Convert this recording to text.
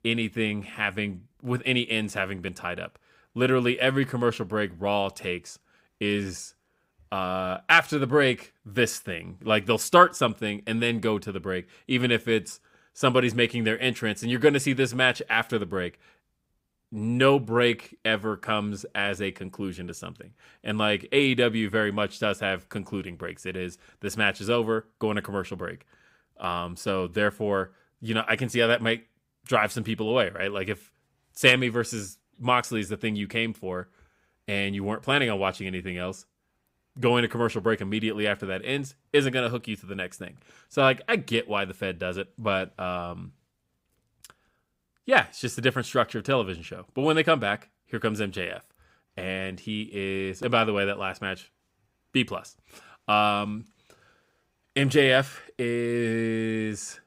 anything having. With any ends having been tied up. Literally every commercial break Raw takes is. Uh, after the break, this thing like they'll start something and then go to the break. even if it's somebody's making their entrance and you're gonna see this match after the break, no break ever comes as a conclusion to something. And like aew very much does have concluding breaks. It is this match is over going a commercial break. Um, so therefore you know I can see how that might drive some people away right like if Sammy versus moxley is the thing you came for and you weren't planning on watching anything else, going to commercial break immediately after that ends isn't going to hook you to the next thing so like i get why the fed does it but um yeah it's just a different structure of television show but when they come back here comes m.j.f and he is and by the way that last match b plus um, m.j.f is